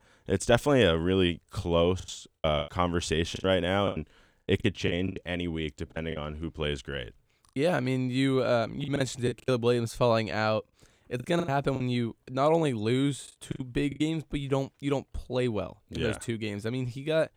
it's definitely a really close uh, conversation right now, and it could change any week depending on who plays great. Yeah, I mean, you um, you mentioned that Caleb Williams falling out. It's gonna happen when you not only lose two big games, but you don't you don't play well in yeah. those two games. I mean, he got